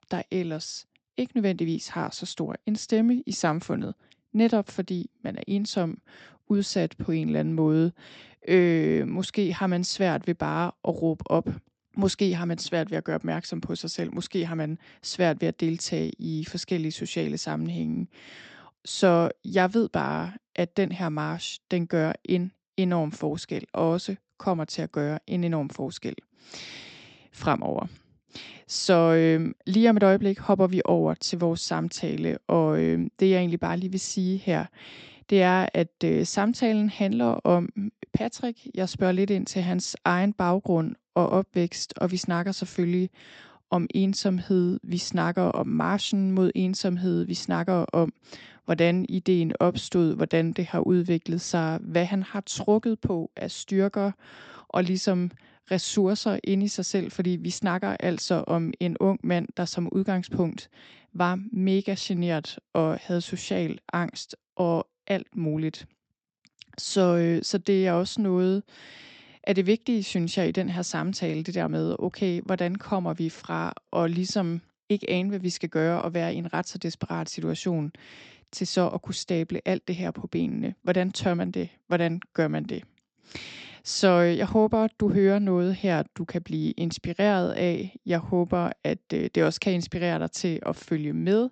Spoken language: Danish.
der ellers ikke nødvendigvis har så stor en stemme i samfundet. Netop fordi man er ensom, udsat på en eller anden måde. Øh, måske har man svært ved bare at råbe op. Måske har man svært ved at gøre opmærksom på sig selv. Måske har man svært ved at deltage i forskellige sociale sammenhænge. Så jeg ved bare, at den her Marsch, den gør en enorm forskel, og også kommer til at gøre en enorm forskel fremover. Så øh, lige om et øjeblik hopper vi over til vores samtale, og øh, det jeg egentlig bare lige vil sige her, det er, at øh, samtalen handler om Patrick. Jeg spørger lidt ind til hans egen baggrund og opvækst, og vi snakker selvfølgelig om ensomhed. Vi snakker om marchen mod ensomhed. Vi snakker om, hvordan ideen opstod, hvordan det har udviklet sig, hvad han har trukket på af styrker og ligesom ressourcer ind i sig selv. Fordi vi snakker altså om en ung mand, der som udgangspunkt var mega genert og havde social angst og alt muligt. Så, så det er også noget af det vigtige, synes jeg, i den her samtale, det der med, okay, hvordan kommer vi fra at ligesom ikke ane, hvad vi skal gøre, og være i en ret så desperat situation, til så at kunne stable alt det her på benene? Hvordan tør man det? Hvordan gør man det? Så jeg håber, at du hører noget her, du kan blive inspireret af. Jeg håber, at det også kan inspirere dig til at følge med